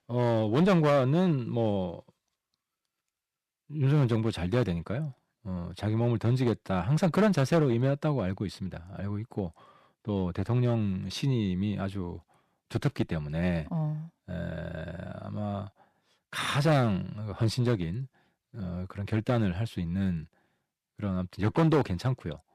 어, 원장관은 뭐 윤석열 정부 잘 돼야 되니까요. 어 자기 몸을 던지겠다 항상 그런 자세로 임해왔다고 알고 있습니다 알고 있고 또 대통령 신임이 아주 두텁기 때문에 어. 에, 아마 가장 헌신적인 어, 그런 결단을 할수 있는 그런 아무튼 여건도 괜찮고요